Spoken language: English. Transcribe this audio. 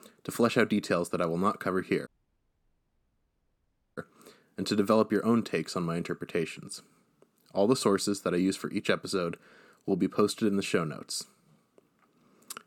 to flesh out details that I will not cover here, and to develop your own takes on my interpretations. All the sources that I use for each episode will be posted in the show notes.